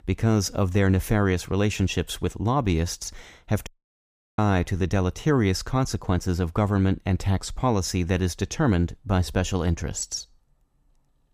because of their nefarious relationships with lobbyists, have turned eye to the deleterious consequences of government and tax policy that is determined by special interests.